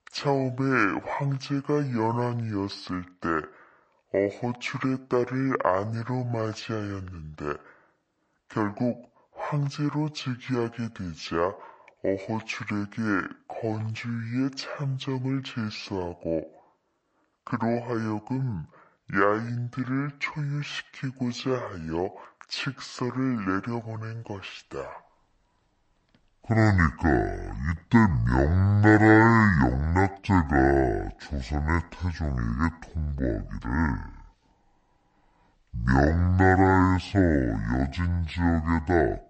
처음에 황제가 연왕이었을 때 어허출의 딸을 아내로 맞이하였는데 결국 황제로 즉위하게 되자 어허출에게 건주의의 참정을 제수하고 그로하여금 야인들을 초유시키고자 하여 직서를 내려보낸 것이다. 그러니까 이때 명나라의 영락제가 조선의 태종에게 통보하기를 명나라에서 여진 지역에다